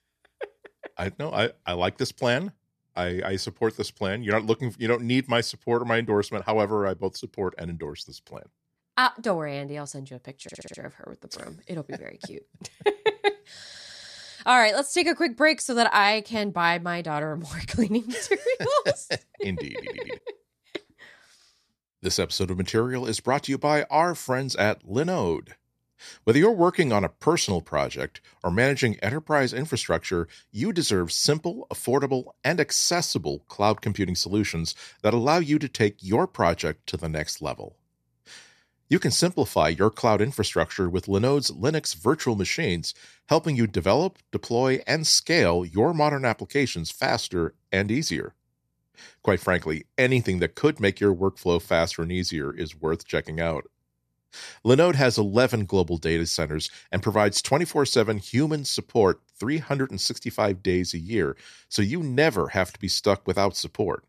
I know. I I like this plan. I I support this plan. You're not looking. For, you don't need my support or my endorsement. However, I both support and endorse this plan. Ah, uh, don't worry, Andy. I'll send you a picture of her with the broom. It'll be very cute. All right, let's take a quick break so that I can buy my daughter more cleaning materials. Indeed. This episode of Material is brought to you by our friends at Linode. Whether you're working on a personal project or managing enterprise infrastructure, you deserve simple, affordable, and accessible cloud computing solutions that allow you to take your project to the next level. You can simplify your cloud infrastructure with Linode's Linux virtual machines, helping you develop, deploy, and scale your modern applications faster and easier. Quite frankly, anything that could make your workflow faster and easier is worth checking out. Linode has 11 global data centers and provides 24 7 human support 365 days a year, so you never have to be stuck without support,